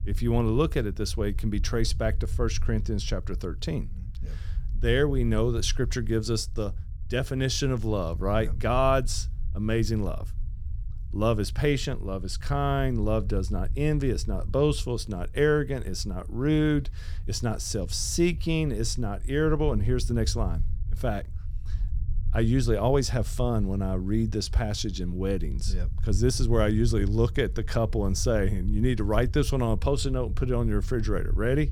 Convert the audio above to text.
if you want to look at it this way, can be traced back to First Corinthians chapter thirteen. Mm-hmm. Yeah. There we know that Scripture gives us the definition of love, right? Yeah. God's amazing love. Love is patient, love is kind, love does not envy, it's not boastful, it's not arrogant, it's not rude, it's not self-seeking, it's not irritable, and here's the next line. In fact, I usually always have fun when I read this passage in weddings because yep. this is where I usually look at the couple and say, "You need to write this one on a post-it note and put it on your refrigerator. Ready?